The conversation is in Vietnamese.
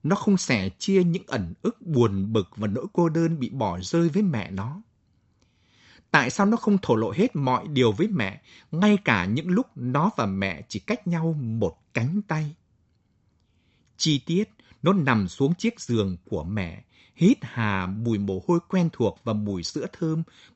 nó không sẻ chia những ẩn ức buồn bực và nỗi cô đơn bị bỏ rơi với mẹ nó tại sao nó không thổ lộ hết mọi điều với mẹ ngay cả những lúc nó và mẹ chỉ cách nhau một cánh tay chi tiết nó nằm xuống chiếc giường của mẹ hít hà mùi mồ hôi quen thuộc và mùi sữa thơm